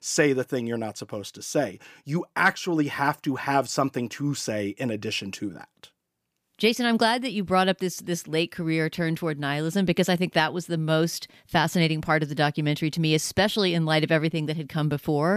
say the thing you're not supposed to say. You actually have to have something to say in addition to that. Jason I'm glad that you brought up this this late career turn toward nihilism because I think that was the most fascinating part of the documentary to me especially in light of everything that had come before